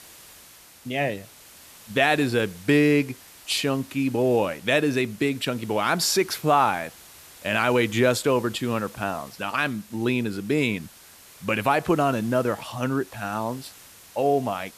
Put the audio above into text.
yeah yeah that is a big chunky boy that is a big chunky boy i'm six five and i weigh just over 200 pounds now i'm lean as a bean but if i put on another hundred pounds oh my